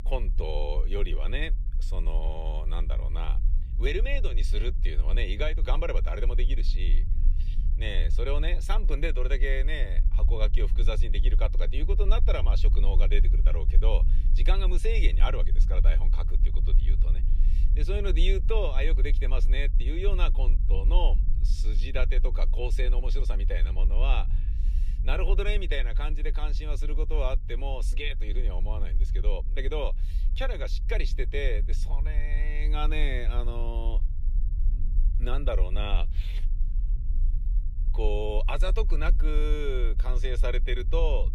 コントよりはね、その、なんだろうな、ウェルメイドにするっていうのはね、意外と頑張れば誰でもできるし、ね、それをね、3分でどれだけね、箱書きを複雑にできるかとかっていうことになったら、まあ、職能が出てくるだろうけど、時間が無制限にあるわけですから、台本書くっていうことで言うとね。で、そういうので言うと、あ、よくできてますねっていうようなコントの、筋立てとか構成の面白さみたいなものはなるほどねみたいな感じで関心はすることはあってもすげえというふうには思わないんですけどだけどキャラがしっかりしててでそれがねあのなんだろうなこうあざとくなく完成されてると